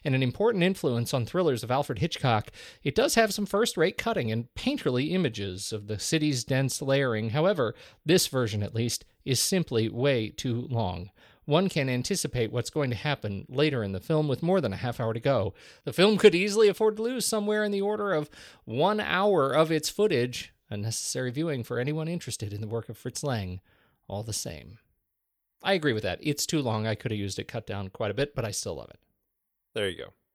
and an important influence on thrillers of Alfred Hitchcock, it does have some first rate cutting and painterly images of the city's dense layering. However, this version, at least, is simply way too long one can anticipate what's going to happen later in the film with more than a half hour to go the film could easily afford to lose somewhere in the order of one hour of its footage a necessary viewing for anyone interested in the work of fritz lang all the same. i agree with that it's too long i could have used it cut down quite a bit but i still love it there you go